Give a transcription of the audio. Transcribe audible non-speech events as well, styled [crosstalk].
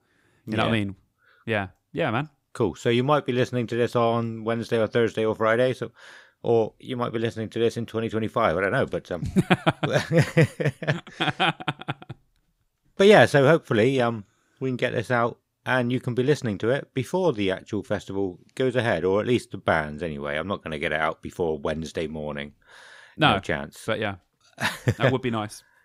know what I mean? Yeah, yeah, man. Cool. So you might be listening to this on Wednesday or Thursday or Friday, so or you might be listening to this in 2025. I don't know, but um. [laughs] [laughs] But yeah, so hopefully um, we can get this out, and you can be listening to it before the actual festival goes ahead, or at least the bands. Anyway, I'm not going to get it out before Wednesday morning. No, no chance. But yeah, that would be nice.